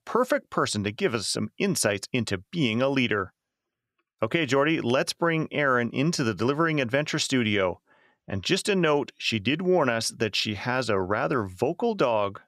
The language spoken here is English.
perfect person to give us some insights into being a leader. Okay, Jordy, let's bring Aaron into the Delivering Adventure Studio. And just a note, she did warn us that she has a rather vocal dog,